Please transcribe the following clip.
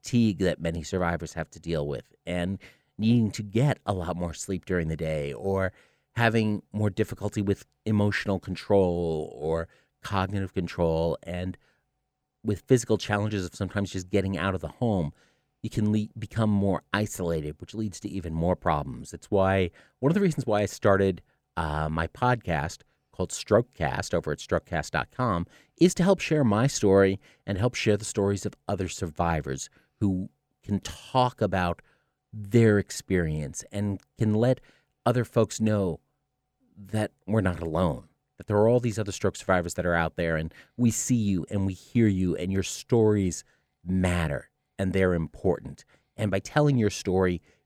that many survivors have to deal with and needing to get a lot more sleep during the day or having more difficulty with emotional control or cognitive control and with physical challenges of sometimes just getting out of the home. You can le- become more isolated, which leads to even more problems. It's why one of the reasons why I started uh, my podcast. Called Strokecast over at strokecast.com is to help share my story and help share the stories of other survivors who can talk about their experience and can let other folks know that we're not alone, that there are all these other stroke survivors that are out there and we see you and we hear you and your stories matter and they're important. And by telling your story,